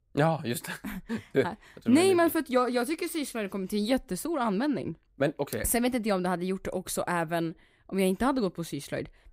Ja, just det. Du, Nej det. men för att jag, jag tycker att syslöjden kommer till en jättestor användning. Men okej. Okay. Sen vet inte jag om du hade gjort det också även om jag inte hade gått på syslöjd.